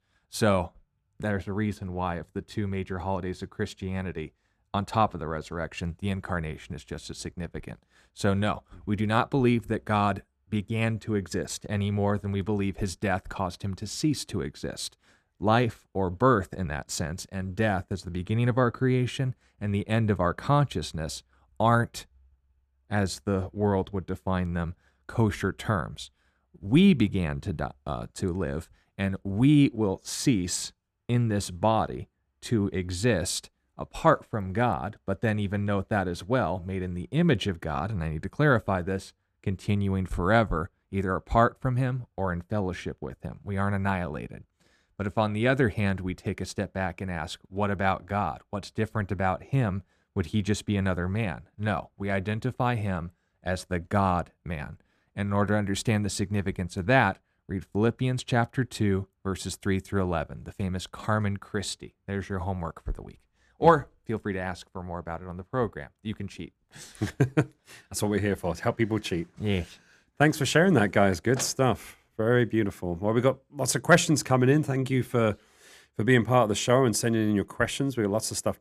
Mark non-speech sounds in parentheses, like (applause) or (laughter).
so there's a reason why if the two major holidays of Christianity on top of the resurrection the incarnation is just as significant so no we do not believe that god Began to exist any more than we believe his death caused him to cease to exist. Life or birth, in that sense, and death as the beginning of our creation and the end of our consciousness, aren't, as the world would define them, kosher terms. We began to, die, uh, to live, and we will cease in this body to exist apart from God, but then even note that as well, made in the image of God, and I need to clarify this. Continuing forever, either apart from him or in fellowship with him. We aren't annihilated. But if on the other hand we take a step back and ask, what about God? What's different about him? Would he just be another man? No, we identify him as the God man. And in order to understand the significance of that, read Philippians chapter two, verses three through eleven, the famous Carmen Christie. There's your homework for the week. Or feel free to ask for more about it on the program. You can cheat. (laughs) that's what we're here for to help people cheat yeah thanks for sharing that guys good stuff very beautiful well we've got lots of questions coming in thank you for for being part of the show and sending in your questions we have lots of stuff